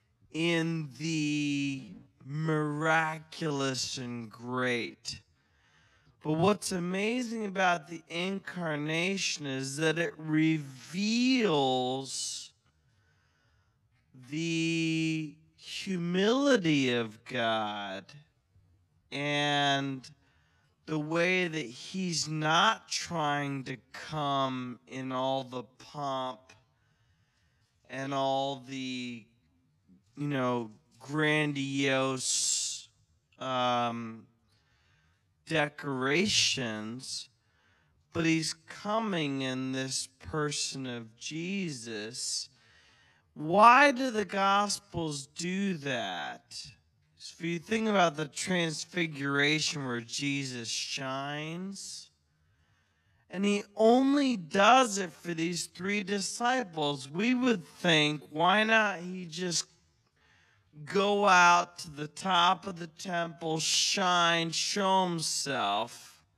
in the miraculous and great. But what's amazing about the incarnation is that it reveals the humility of God and the way that he's not trying to come in all the pomp and all the you know, grandiose um, decorations, but he's coming in this person of Jesus. Why do the Gospels do that? So if you think about the transfiguration where Jesus shines, and he only does it for these three disciples, we would think why not he just go out to the top of the temple, shine, show himself.